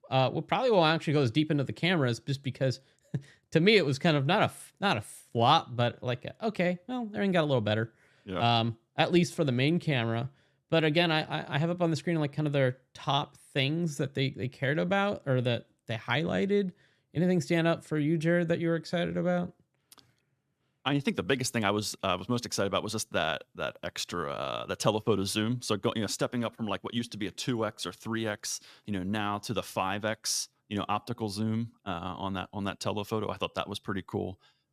Uh, well, probably won't actually go as deep into the cameras, just because, to me, it was kind of not a not a flop, but like a, okay, well, everything got a little better, yeah. um, at least for the main camera. But again, I I have up on the screen like kind of their top things that they they cared about or that they highlighted. Anything stand up for you, Jared, that you were excited about? I think the biggest thing I was uh, was most excited about was just that that extra uh, the telephoto zoom. So going you know stepping up from like what used to be a two x or three x you know now to the five x you know optical zoom uh, on that on that telephoto. I thought that was pretty cool.